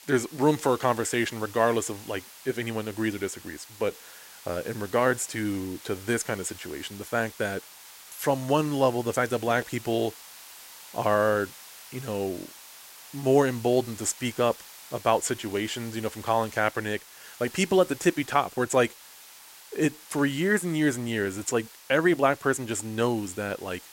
There's room for a conversation, regardless of like if anyone agrees or disagrees. But uh, in regards to to this kind of situation, the fact that from one level, the fact that black people are you know more emboldened to speak up about situations, you know, from Colin Kaepernick, like people at the tippy top, where it's like it for years and years and years, it's like every black person just knows that like.